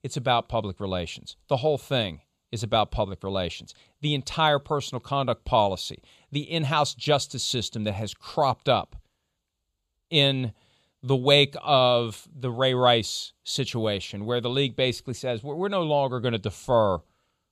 It's about public relations. The whole thing is about public relations. The entire personal conduct policy, the in house justice system that has cropped up in the wake of the Ray Rice situation, where the league basically says we're no longer going to defer